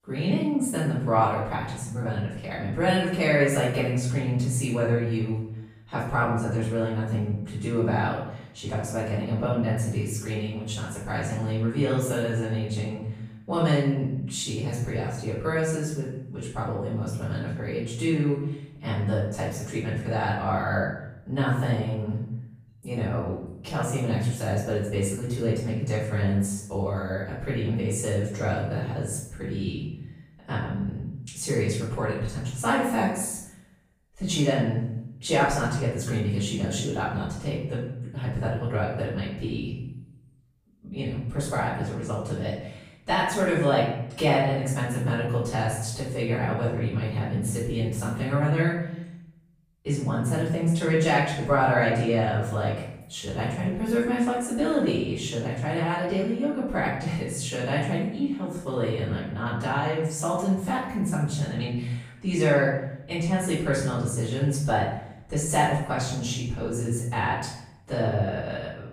than the broader practice of preventative care. I mean, preventative care is like getting screened to see whether you have problems that there's really nothing to do about. She talks about getting a bone density screening, which, not surprisingly, reveals that as an aging woman, she has preosteoporosis, with which probably most women of her age do and the types of treatment for that are nothing you know calcium and exercise but it's basically too late to make a difference or a pretty invasive drug that has pretty um, serious reported potential side effects that she then she opts not to get the screen because she knows she would opt not to take the hypothetical drug that might be you know prescribed as a result of it that sort of like get an expensive medical test to figure out whether you might have incipient something or other is one set of things to reject the broader idea of like should I try to preserve my flexibility should I try to add a daily yoga practice should I try to eat healthfully and like not die of salt and fat consumption i mean these are intensely personal decisions but the set of questions she poses at the